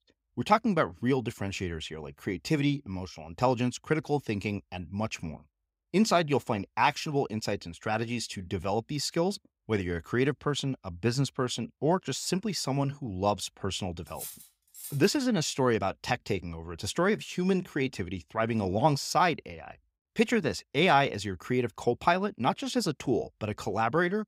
We're talking about real differentiators here like creativity, emotional intelligence, critical thinking, and much more. Inside, you'll find actionable insights and strategies to develop these skills, whether you're a creative person, a business person, or just simply someone who loves personal development. This isn't a story about tech taking over. It's a story of human creativity thriving alongside AI. Picture this AI as your creative co pilot, not just as a tool, but a collaborator